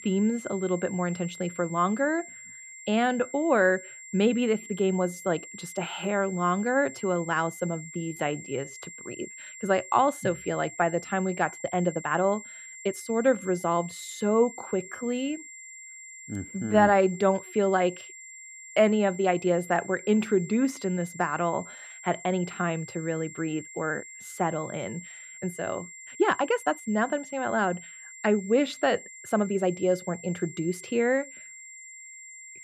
themes a little bit more intentionally for longer. And or maybe if the game was like just a hair longer to allow some of these ideas to breathe. Because I also feel like by the time we got to the end of the battle, it sort of resolved so quickly mm-hmm. that I don't feel like any of the ideas that were introduced in this battle had any time to really breathe or settle in. And so yeah, I guess that's now that I'm saying out loud, I wish that. Some of these ideas weren't introduced here